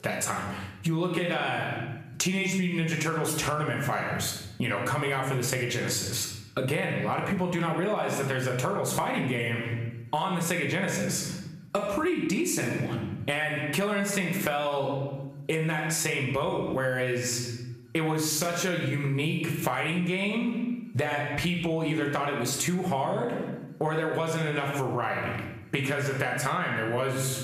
that time. You look at uh, Teenage Mutant Ninja Turtles Tournament Fighters, you know, coming out for the Sega Genesis. Again, a lot of people do not realize that there's a Turtles fighting game on the Sega Genesis, a pretty decent one. And Killer Instinct fell in that same boat, whereas. It was such a unique fighting game that people either thought it was too hard or there wasn't enough variety. Because at that time there was